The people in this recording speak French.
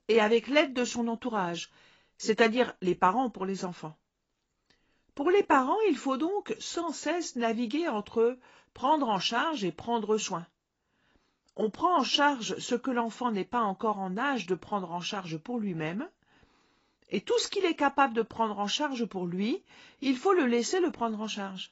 et avec l'aide de son entourage, c'est-à-dire les parents pour les enfants. Pour les parents, il faut donc sans cesse naviguer entre eux prendre en charge et prendre soin. On prend en charge ce que l'enfant n'est pas encore en âge de prendre en charge pour lui même, et tout ce qu'il est capable de prendre en charge pour lui, il faut le laisser le prendre en charge,